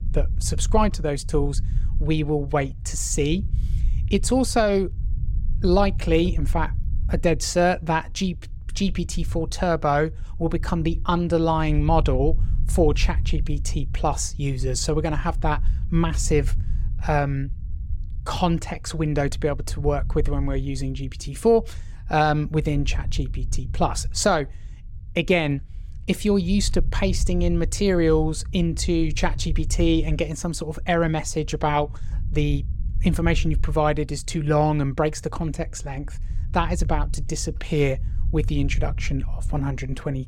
that subscribe to those tools we will wait to see it's also likely in fact a dead cert that G, gpt4 turbo will become the underlying model for chat gpt plus users so we're going to have that massive um context window to be able to work with when we're using gpt-4 um, within chat gpt plus so again if you're used to pasting in materials into chat gpt and getting some sort of error message about the information you've provided is too long and breaks the context length that is about to disappear with the introduction of